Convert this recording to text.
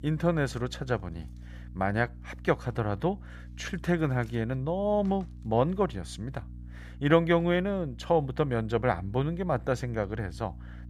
인터넷으로 찾아보니, 만약 합격하더라도 출퇴근하기에는 너무 먼 거리였습니다. 이런 경우에는 처음부터 면접을 안 보는 게 맞다 생각을 해서